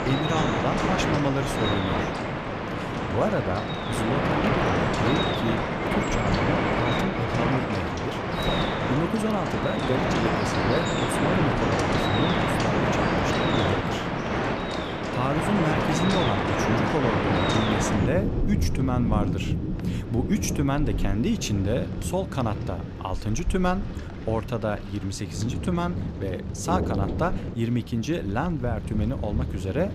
emir almadan aşmamaları söyleniyor. Bu arada Zlota Lipa nehri ki Türkçe anlamı Altın Ihlamur nehridir... 1916'da Galicia cephesinde Osmanlı kolordusunun Ruslarla çarpıştığı nehirdir. Taarruzun merkezinde olan 3. kolordunun bünyesinde 3 tümen vardır. Bu 3 tümen de kendi içinde sol kanatta 6. tümen, ortada 28. tümen ve sağ kanatta 22. Landwehr tümeni olmak üzere